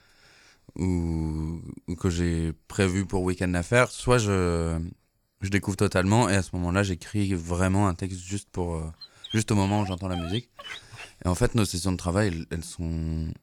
ou, ou que j'ai prévu pour week-end Affair, soit je je découvre totalement et à ce moment-là j'écris vraiment un texte juste pour euh, juste au moment où j'entends la musique. Et en fait nos sessions de travail elles, elles sont